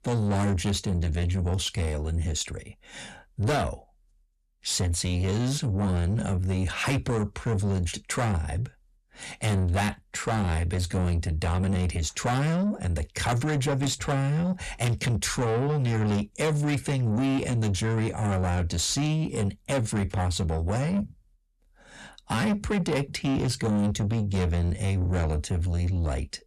the largest individual scale in history. Though, since he is one of the hyper-privileged tribe... And that tribe is going to dominate his trial and the coverage of his trial and control nearly everything we and the jury are allowed to see in every possible way. I predict he is going to be given a relatively light